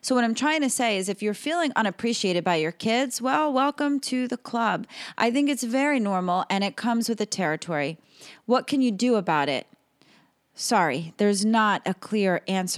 So, what I'm trying to say is if you're feeling unappreciated by your kids, well, welcome to the club. I think it's very normal and it comes with the territory. What can you do about it? Sorry, there's not a clear